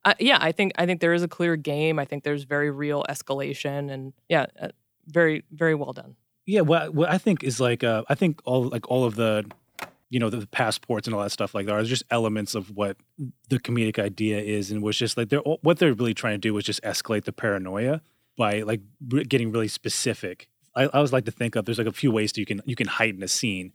uh, yeah, I think I think there is a clear game. I think there's very real escalation, and yeah, uh, very very well done. Yeah, well, what I think is like uh, I think all like all of the, you know, the, the passports and all that stuff like that are just elements of what the comedic idea is, and was just like they're all, what they're really trying to do is just escalate the paranoia by like r- getting really specific. I, I always like to think of there's like a few ways that you can you can heighten a scene,